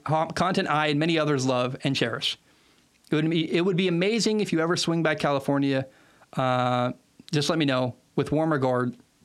content I and many others love and cherish. It would be, it would be amazing if you ever swing by California. Uh, just let me know. With warm, regard,